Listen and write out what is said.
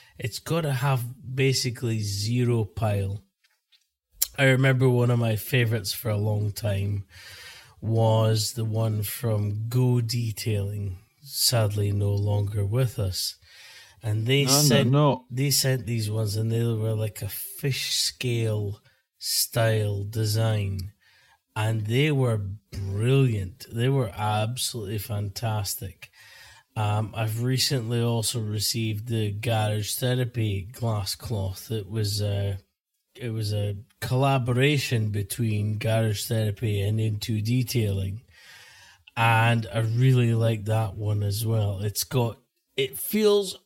It's got to have basically zero pile. I remember one of my favorites for a long time was the one from Go Detailing. Sadly, no longer with us. And they no, sent not. they sent these ones, and they were like a fish scale style design, and they were brilliant. They were absolutely fantastic. Um, I've recently also received the Garage Therapy glass cloth. It was a it was a collaboration between Garage Therapy and Into Detailing, and I really like that one as well. It's got. It feels